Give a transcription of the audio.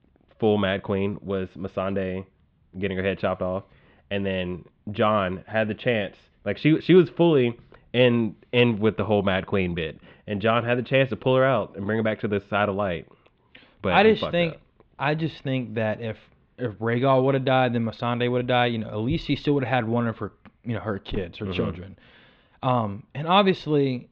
full Mad Queen was Masande getting her head chopped off, and then John had the chance. Like she she was fully in in with the whole Mad Queen bit, and John had the chance to pull her out and bring her back to the side of light. But I just think, up. I just think that if if Rhaegal would have died then masande would have died you know at least he still would have had one of her you know her kids her mm-hmm. children um, and obviously